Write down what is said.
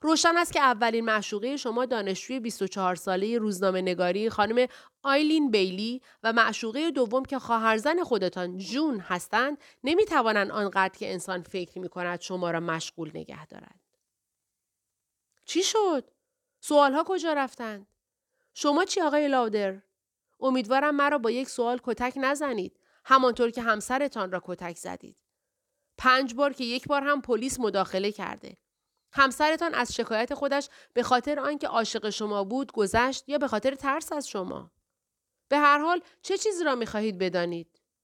روشن است که اولین معشوقه شما دانشجوی 24 ساله روزنامه نگاری خانم آیلین بیلی و معشوقه دوم که خواهرزن خودتان جون هستند نمی توانند آنقدر که انسان فکر می کند شما را مشغول نگه دارند. چی شد؟ سوالها کجا رفتند؟ شما چی آقای لادر؟ امیدوارم مرا با یک سوال کتک نزنید همانطور که همسرتان را کتک زدید. پنج بار که یک بار هم پلیس مداخله کرده. همسرتان از شکایت خودش به خاطر آنکه عاشق شما بود گذشت یا به خاطر ترس از شما به هر حال چه چیزی را می خواهید بدانید؟